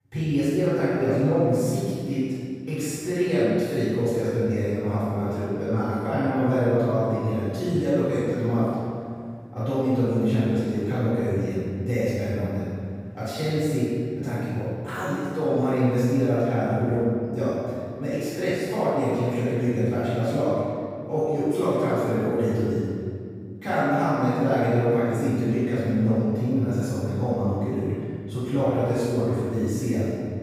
PSG med tanke på deras långsiktigt extremt frikostiga spendering de har haft de på den här truppen. med alla stjärnor de har värvat och allting. Hela det tydliga projektet de har haft att de inte har vunnit Champions League och kan åka ur igen, det är spännande. Att Chelsea, med tanke på allt de har investerat här och hur de ja, med expressfart egentligen försöker bygga ett världsklasslag och jo, slagit transferrekord hit och dit, kan hamna i ett läge där de faktiskt inte lyckas med någonting den här säsongen om man åker ur. Så klart att det är svårt att förbi se att